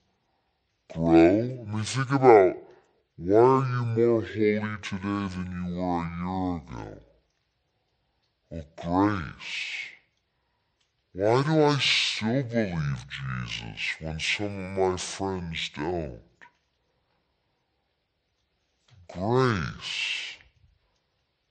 grow. I mean, think about why are you more holy today than you were a year ago? Well, grace. Why do I still believe Jesus when some of my friends don't? grace